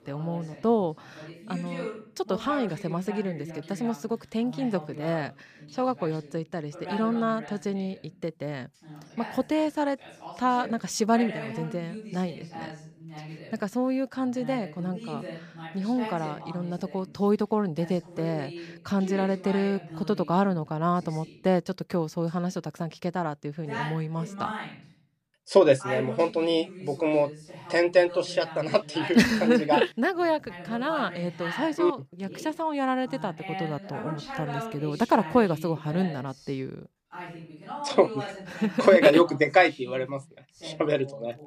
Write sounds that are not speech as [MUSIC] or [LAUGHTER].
て思うのと。あのちょっと範囲が狭すぎるんですけど私もすごく転勤族で小学校4つ行ったりしていろんな土地に行ってて、まあ、固定されたなすかそういう感じでこうなんか日本からいろんなとこ遠いところに出てって感じられてることとかあるのかなと思ってちょっと今日そういう話をたくさん聞けたらっていうふうに思いました。そうですねもう本当に僕もて,んてんとしちゃっったなっていう感じが [LAUGHS] 名古屋から、えー、と最初、うん、役者さんをやられてたってことだと思ったんですけどだから声がすごい張るんだなっていうそうね声がよくでかいって言われますねしゃべるとね